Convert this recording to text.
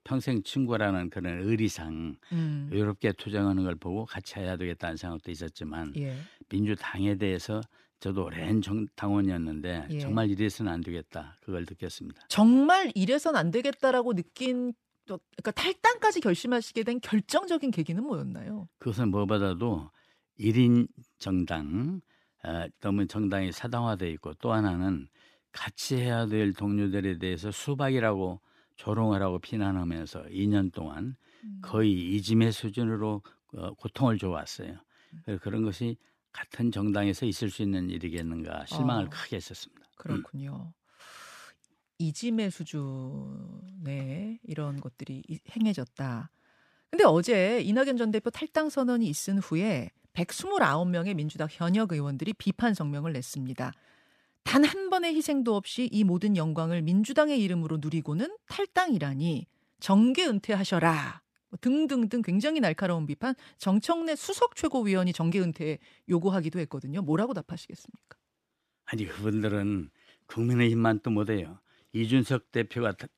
평생 친구라는 그런 의리상 이렇게 음. 투쟁하는걸 보고 같이 해야 되겠다는 생각도 있었지만 예. 민주당에 대해서 저도 오랜 정당원이었는데 예. 정말 이래서는 안 되겠다. 그걸 느꼈습니다. 정말 이래서는 안 되겠다라고 느낀 그 그러니까 탈당까지 결심하시게 된 결정적인 계기는 뭐였나요? 그것은 뭐보다도 일인 정당 너무 정당이 사당화되 있고 또 하나는 같이 해야 될 동료들에 대해서 수박이라고 조롱하라고 비난하면서 2년 동안 거의 이지메 수준으로 고통을 줘왔어요. 그런 것이 같은 정당에서 있을 수 있는 일이겠는가 실망을 어, 크게 했었습니다. 그렇군요. 음. 이지메 수준에 이런 것들이 행해졌다. 근데 어제, 이낙연 전 대표 탈당 선언이 있은 후에, 129명의 민주당 현역 의원들이 비판 성명을 냈습니다. 단한 번의 희생도 없이 이 모든 영광을 민주당의 이름으로 누리고는 탈당이라니, 정계 은퇴하셔라. 등등등 굉장히 날카로운 비판, 정청 래 수석 최고위원이 정계 은퇴에 요구하기도 했거든요. 뭐라고 답하시겠습니까? 아니, 그분들은 국민의 힘만 또 못해요. 이준석